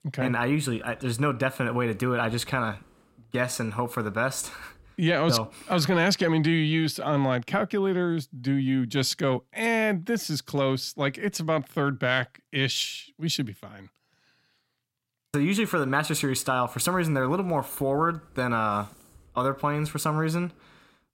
Okay. and i usually I, there's no definite way to do it i just kind of guess and hope for the best yeah I, so. was, I was gonna ask you i mean do you use online calculators do you just go and eh, this is close like it's about third back-ish we should be fine so usually for the master series style for some reason they're a little more forward than uh, other planes for some reason